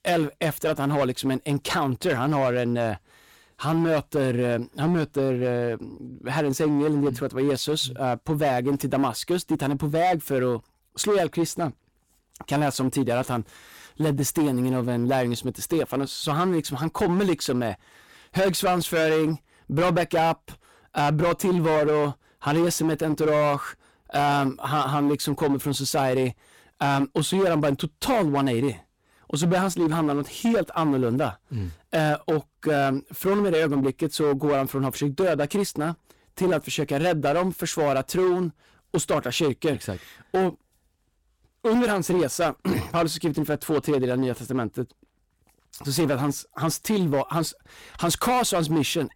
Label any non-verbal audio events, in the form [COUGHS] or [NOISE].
Elv, efter att han har liksom en encounter. Han har en han möter, han möter Herrens ängel, en tror att det var Jesus, på vägen till Damaskus dit han är på väg för att slå ihjäl kristna. Jag kan läsa om tidigare att han ledde steningen av en lärjunge som heter Stefanus. Så han, liksom, han kommer liksom med hög svansföring, bra backup, bra tillvaro. Han reser med ett entourage, han liksom kommer från society. Och så gör han bara en total 180 och så börjar hans liv handla något helt annorlunda. Mm. Och och från och med det ögonblicket så går han från att försöka försökt döda kristna till att försöka rädda dem, försvara tron och starta kyrkor. Exactly. Och under hans resa, [COUGHS] Paulus har skrivit ungefär två tredjedelar av Nya Testamentet, så ser vi att hans kar hans tillvar- hans, hans och hans mission